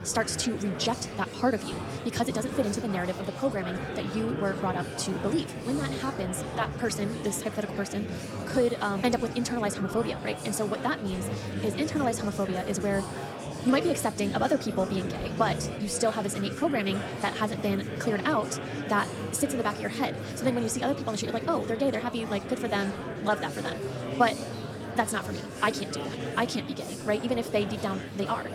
Starts to reject that part of you because it doesn't fit into the narrative of the programming that you were brought up to believe. When that happens, that person, this hypothetical person, could um, end up with internalized homophobia, right? And so what that means is internalized homophobia is where you might be accepting of other people being gay, but you still have this innate programming that hasn't been cleared out that sits in the back of your head so then when you see other people on the street you're like oh they're gay they're happy like good for them love that for them but that's not for me i can't do that i can't be gay right even if they deep down they are